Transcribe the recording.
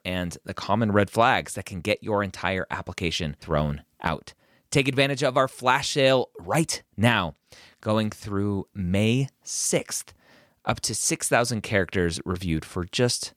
and the common red flags that can get your entire application thrown out take advantage of our flash sale right now going through may 6th up to 6000 characters reviewed for just